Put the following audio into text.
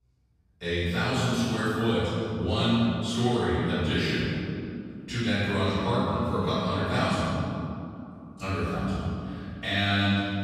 a thousand square foot one story addition to that garage apartment for a couple hundred thousand under a thousand and